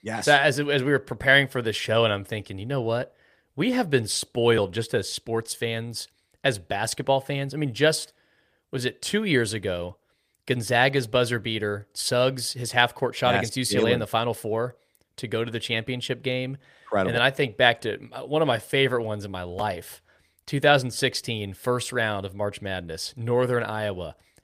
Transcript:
yes so as, as we were preparing for the show and i'm thinking you know what we have been spoiled just as sports fans as basketball fans i mean just was it two years ago gonzaga's buzzer beater sugs his half-court shot Mass against ucla dealing. in the final four to go to the championship game Incredible. and then i think back to one of my favorite ones in my life 2016 first round of march madness northern iowa